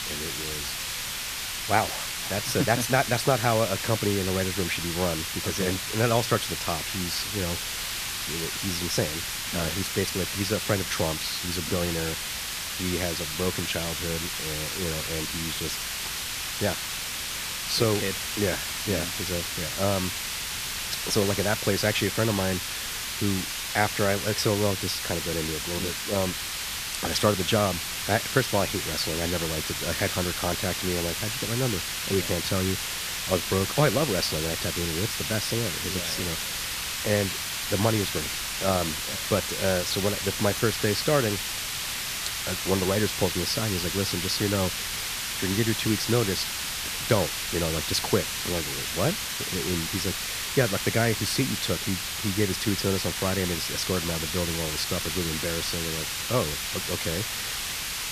and it was wow. That's a, that's not that's not how a company in a writers' room should be run because okay. and, and it all starts at the top. He's you know he's insane. Right. Uh, he's basically like he's a friend of Trump's. He's a billionaire. Yeah. He has a broken childhood, and you know, and he's just, yeah, Good so, kid. Yeah, yeah, yeah, he's a yeah, um, so like at that place, actually, a friend of mine who, after I like so well, just kind of got into it a little yeah. bit, um, when I started the job I, first of all, I hate wrestling, I never liked it I had hunter contact me, I'm like, how'd you get my number? Oh, we yeah. can't tell you, I was broke, oh, I love wrestling, And I had to have the interview, it's the best thing ever because yeah, it's, yeah. you know, and the money was great, um right. but uh so when I, the, my first day starting. Uh, one of the writers pulls me aside and he's like listen just so you know if you're going to give your two weeks notice don't you know like just quit i'm like well, wait what and, and he's like yeah like the guy whose seat you took he he gave his two weeks notice on friday and they just escorted him out of the building with all this stuff it was really embarrassing i'm like oh okay